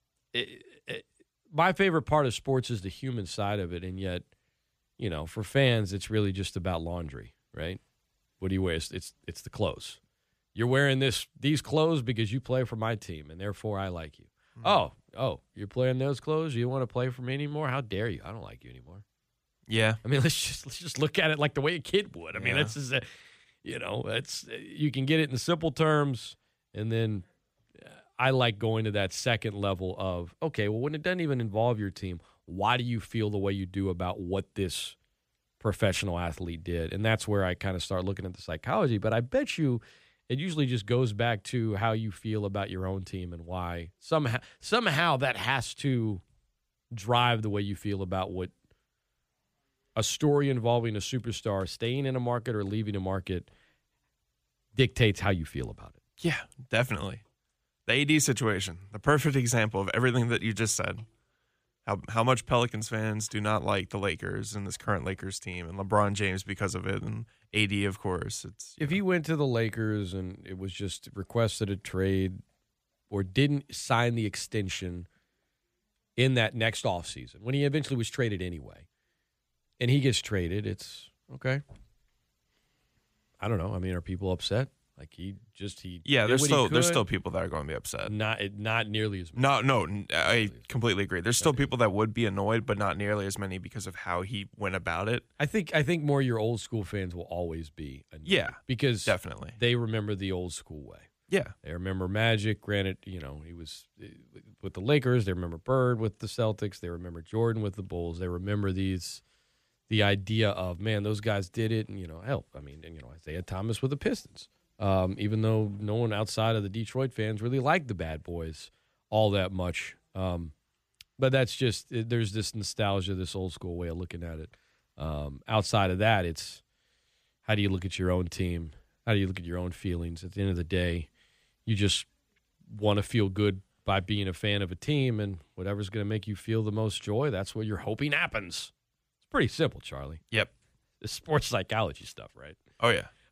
it, my favorite part of sports is the human side of it and yet you know for fans it's really just about laundry right what do you wear? it's it's the clothes you're wearing this these clothes because you play for my team and therefore i like you mm-hmm. oh oh you're playing those clothes you don't want to play for me anymore how dare you i don't like you anymore yeah i mean let's just let's just look at it like the way a kid would i yeah. mean this is a you know it's you can get it in simple terms and then i like going to that second level of okay well when it doesn't even involve your team why do you feel the way you do about what this professional athlete did and that's where i kind of start looking at the psychology but i bet you it usually just goes back to how you feel about your own team and why somehow somehow that has to drive the way you feel about what a story involving a superstar staying in a market or leaving a market dictates how you feel about it. Yeah, definitely. The A D situation, the perfect example of everything that you just said. How how much Pelicans fans do not like the Lakers and this current Lakers team and LeBron James because of it and A D, of course. It's if he went to the Lakers and it was just requested a trade or didn't sign the extension in that next off season when he eventually was traded anyway. And he gets traded. It's okay. I don't know. I mean, are people upset? Like he just he yeah. There's he still could. there's still people that are going to be upset. Not not nearly as no no. I as completely, as completely agree. As there's as still he, people that would be annoyed, but not nearly as many because of how he went about it. I think I think more your old school fans will always be annoyed yeah because definitely they remember the old school way. Yeah, they remember Magic. Granted, you know he was with the Lakers. They remember Bird with the Celtics. They remember Jordan with the Bulls. They remember these. The idea of, man, those guys did it, and you know, help. I mean, and you know, Isaiah Thomas with the Pistons, um, even though no one outside of the Detroit fans really liked the bad boys all that much. Um, but that's just, it, there's this nostalgia, this old school way of looking at it. Um, outside of that, it's how do you look at your own team? How do you look at your own feelings? At the end of the day, you just want to feel good by being a fan of a team, and whatever's going to make you feel the most joy, that's what you're hoping happens. Pretty simple, Charlie. Yep, the sports psychology stuff, right? Oh yeah.